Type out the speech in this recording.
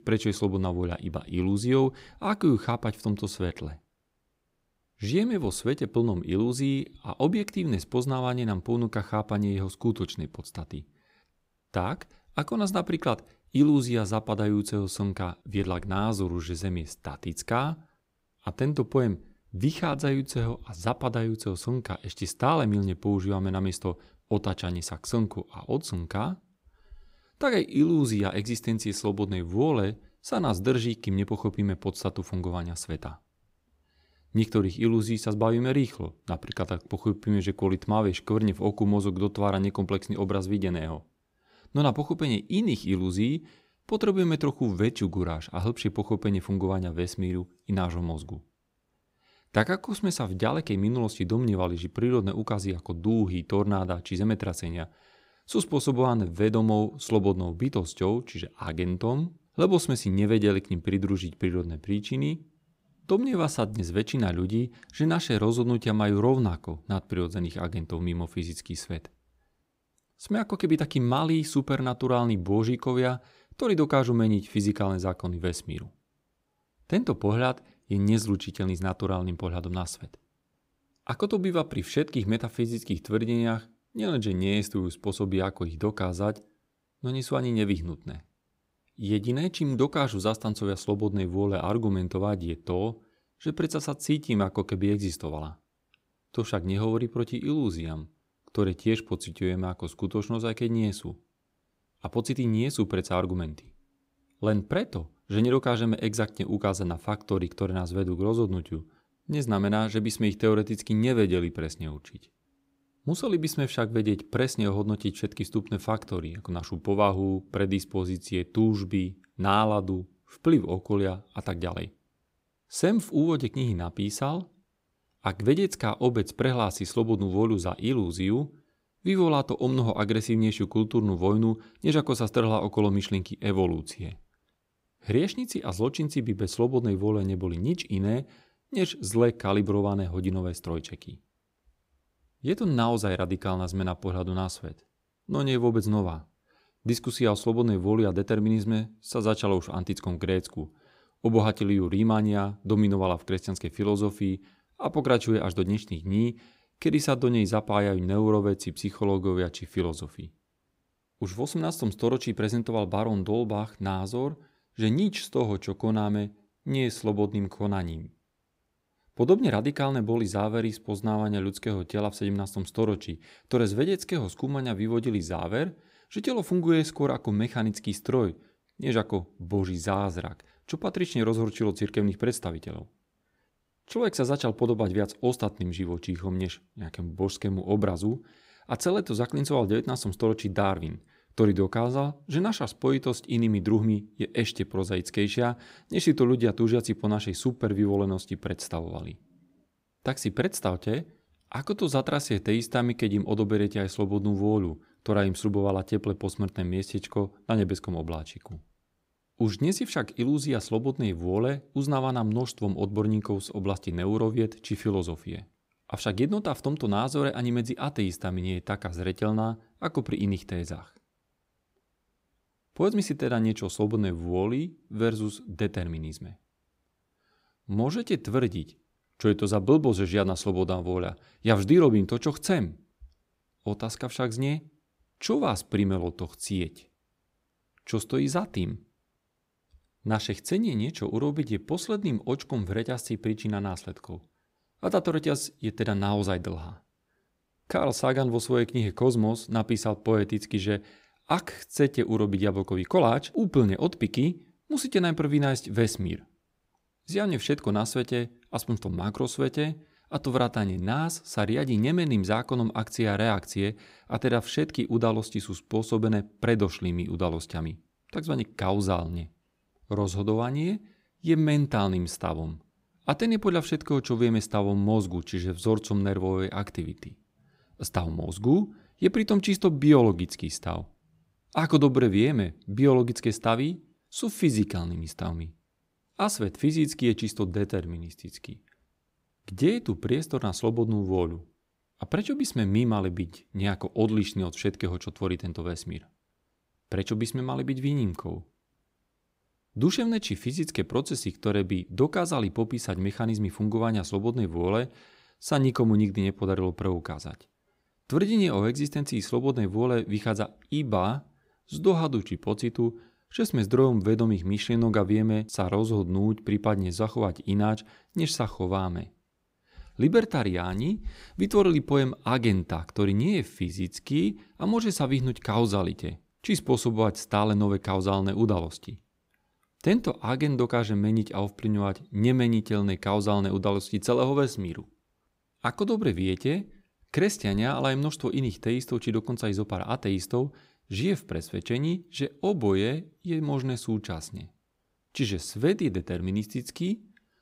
prečo je slobodná vôľa iba ilúziou a ako ju chápať v tomto svetle. Žijeme vo svete plnom ilúzií a objektívne spoznávanie nám ponúka chápanie jeho skutočnej podstaty. Tak, ako nás napríklad ilúzia zapadajúceho slnka viedla k názoru, že Zem je statická, a tento pojem vychádzajúceho a zapadajúceho slnka ešte stále milne používame namiesto otáčania sa k slnku a od slnka, tak aj ilúzia existencie slobodnej vôle sa nás drží, kým nepochopíme podstatu fungovania sveta. Niektorých ilúzií sa zbavíme rýchlo, napríklad ak pochopíme, že kvôli tmavej škvrne v oku mozog dotvára nekomplexný obraz videného. No na pochopenie iných ilúzií potrebujeme trochu väčšiu guráž a hĺbšie pochopenie fungovania vesmíru i nášho mozgu. Tak ako sme sa v ďalekej minulosti domnievali, že prírodné ukazy ako dúhy, tornáda či zemetracenia sú spôsobované vedomou, slobodnou bytosťou, čiže agentom, lebo sme si nevedeli k nim pridružiť prírodné príčiny, domnieva sa dnes väčšina ľudí, že naše rozhodnutia majú rovnako nadprirodzených agentov mimo fyzický svet. Sme ako keby takí malí, supernaturálni božíkovia, ktorí dokážu meniť fyzikálne zákony vesmíru. Tento pohľad je nezlučiteľný s naturálnym pohľadom na svet. Ako to býva pri všetkých metafyzických tvrdeniach, nielenže neestujú spôsoby, ako ich dokázať, no nie sú ani nevyhnutné. Jediné, čím dokážu zastancovia slobodnej vôle argumentovať, je to, že predsa sa cítim, ako keby existovala. To však nehovorí proti ilúziám, ktoré tiež pociťujeme ako skutočnosť, aj keď nie sú a pocity nie sú predsa argumenty. Len preto, že nedokážeme exaktne ukázať na faktory, ktoré nás vedú k rozhodnutiu, neznamená, že by sme ich teoreticky nevedeli presne určiť. Museli by sme však vedieť presne ohodnotiť všetky vstupné faktory, ako našu povahu, predispozície, túžby, náladu, vplyv okolia a tak ďalej. Sem v úvode knihy napísal, ak vedecká obec prehlási slobodnú voľu za ilúziu, Vyvolá to o mnoho agresívnejšiu kultúrnu vojnu, než ako sa strhla okolo myšlinky evolúcie. Hriešníci a zločinci by bez slobodnej vôle neboli nič iné, než zle kalibrované hodinové strojčeky. Je to naozaj radikálna zmena pohľadu na svet. No nie je vôbec nová. Diskusia o slobodnej vôli a determinizme sa začala už v antickom Grécku. Obohatili ju Rímania, dominovala v kresťanskej filozofii a pokračuje až do dnešných dní, kedy sa do nej zapájajú neuroveci, psychológovia či filozofi. Už v 18. storočí prezentoval Baron Dolbach názor, že nič z toho, čo konáme, nie je slobodným konaním. Podobne radikálne boli závery z poznávania ľudského tela v 17. storočí, ktoré z vedeckého skúmania vyvodili záver, že telo funguje skôr ako mechanický stroj, než ako boží zázrak, čo patrične rozhorčilo cirkevných predstaviteľov. Človek sa začal podobať viac ostatným živočíchom, než nejakému božskému obrazu a celé to zaklincoval v 19. storočí Darwin, ktorý dokázal, že naša spojitosť inými druhmi je ešte prozaickejšia, než si to ľudia túžiaci po našej supervyvolenosti predstavovali. Tak si predstavte, ako to zatrasie teistami, keď im odoberiete aj slobodnú vôľu, ktorá im slubovala teple posmrtné miestečko na nebeskom obláčiku. Už dnes je však ilúzia slobodnej vôle uznávaná množstvom odborníkov z oblasti neuroviet či filozofie. Avšak jednota v tomto názore ani medzi ateistami nie je taká zretelná, ako pri iných tézach. Povedzme si teda niečo o slobodnej vôli versus determinizme. Môžete tvrdiť, čo je to za blbo, že žiadna slobodná vôľa. Ja vždy robím to, čo chcem. Otázka však znie, čo vás primelo to chcieť? Čo stojí za tým? Naše chcenie niečo urobiť je posledným očkom v reťazci príčina následkov. A táto reťaz je teda naozaj dlhá. Karl Sagan vo svojej knihe Kozmos napísal poeticky, že ak chcete urobiť jablkový koláč úplne od piky, musíte najprv vynájsť vesmír. Zjavne všetko na svete, aspoň v tom makrosvete, a to vrátanie nás sa riadi nemenným zákonom akcia a reakcie, a teda všetky udalosti sú spôsobené predošlými udalosťami, takzvané kauzálne. Rozhodovanie je mentálnym stavom. A ten je podľa všetkého, čo vieme stavom mozgu, čiže vzorcom nervovej aktivity. Stav mozgu je pritom čisto biologický stav. Ako dobre vieme, biologické stavy sú fyzikálnymi stavmi. A svet fyzicky je čisto deterministický. Kde je tu priestor na slobodnú vôľu? A prečo by sme my mali byť nejako odlišní od všetkého, čo tvorí tento vesmír? Prečo by sme mali byť výnimkou? Duševné či fyzické procesy, ktoré by dokázali popísať mechanizmy fungovania slobodnej vôle, sa nikomu nikdy nepodarilo preukázať. Tvrdenie o existencii slobodnej vôle vychádza iba z dohadu či pocitu, že sme zdrojom vedomých myšlienok a vieme sa rozhodnúť, prípadne zachovať ináč, než sa chováme. Libertariáni vytvorili pojem agenta, ktorý nie je fyzický a môže sa vyhnúť kauzalite, či spôsobovať stále nové kauzálne udalosti. Tento agent dokáže meniť a ovplyvňovať nemeniteľné kauzálne udalosti celého vesmíru. Ako dobre viete, kresťania, ale aj množstvo iných teistov, či dokonca aj zopár ateistov, žije v presvedčení, že oboje je možné súčasne. Čiže svet je deterministický